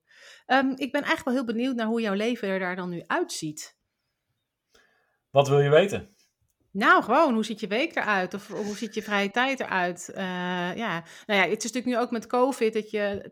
Um, ik ben eigenlijk wel heel benieuwd naar hoe jouw leven er dan nu uitziet. Wat wil je weten? Nou, gewoon, hoe ziet je week eruit? Of, of hoe ziet je vrije tijd eruit? Uh, ja. Nou ja, het is natuurlijk nu ook met COVID dat je